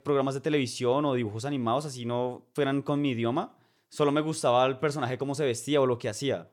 programas de televisión o dibujos animados, así no fueran con mi idioma, solo me gustaba el personaje cómo se vestía o lo que hacía,